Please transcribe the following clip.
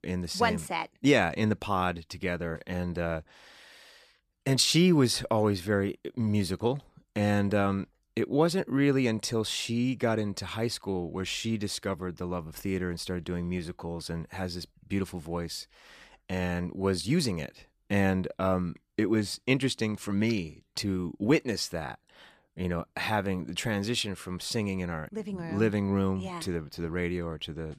in the same, one set, yeah, in the pod together, and uh, and she was always very musical, and um. It wasn't really until she got into high school where she discovered the love of theater and started doing musicals and has this beautiful voice and was using it. And um, it was interesting for me to witness that, you know, having the transition from singing in our living room, living room yeah. to, the, to the radio or to the,